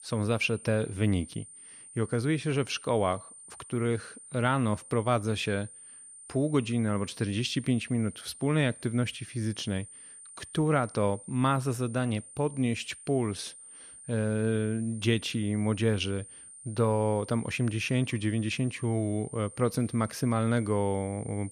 są zawsze te wyniki. I okazuje się, że w szkołach, w których rano wprowadza się pół godziny albo 45 minut wspólnej aktywności fizycznej, która to ma za zadanie podnieść puls. Dzieci, młodzieży do tam 80-90% maksymalnego